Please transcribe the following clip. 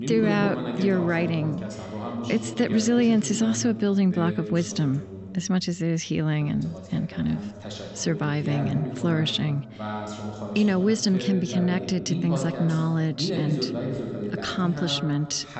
throughout your writing, it's that resilience is also a building block of wisdom, as much as it is healing and, and kind of surviving and flourishing. You know, wisdom can be connected to things like knowledge and accomplishment,